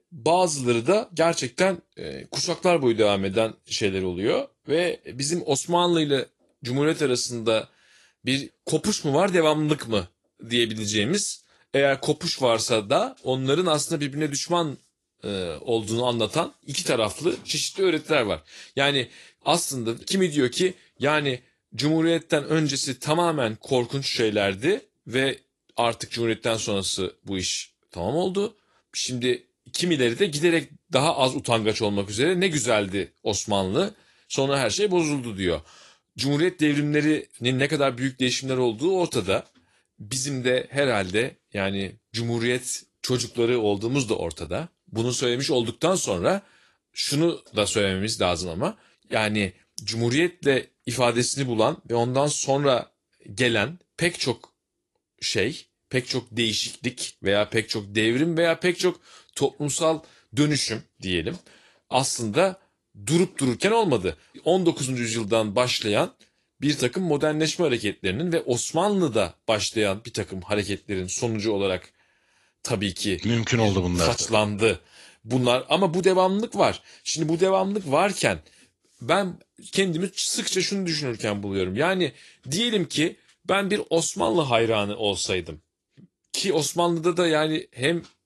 bazıları da gerçekten e, kuşaklar boyu devam eden şeyler oluyor. Ve bizim Osmanlı ile Cumhuriyet arasında bir kopuş mu var, devamlılık mı diyebileceğimiz... ...eğer kopuş varsa da onların aslında birbirine düşman e, olduğunu anlatan iki taraflı çeşitli öğretiler var. Yani aslında kimi diyor ki yani Cumhuriyet'ten öncesi tamamen korkunç şeylerdi ve artık cumhuriyetten sonrası bu iş tamam oldu. Şimdi kimileri de giderek daha az utangaç olmak üzere ne güzeldi Osmanlı. Sonra her şey bozuldu diyor. Cumhuriyet devrimlerinin ne kadar büyük değişimler olduğu ortada. Bizim de herhalde yani cumhuriyet çocukları olduğumuz da ortada. Bunu söylemiş olduktan sonra şunu da söylememiz lazım ama yani cumhuriyetle ifadesini bulan ve ondan sonra gelen pek çok şey pek çok değişiklik veya pek çok devrim veya pek çok toplumsal dönüşüm diyelim aslında durup dururken olmadı. 19. yüzyıldan başlayan bir takım modernleşme hareketlerinin ve Osmanlı'da başlayan bir takım hareketlerin sonucu olarak tabii ki mümkün oldu bunlar. Kaçlandı. Bunlar ama bu devamlılık var. Şimdi bu devamlılık varken ben kendimi sıkça şunu düşünürken buluyorum. Yani diyelim ki ben bir Osmanlı hayranı olsaydım. Ki Osmanlı'da da yani hem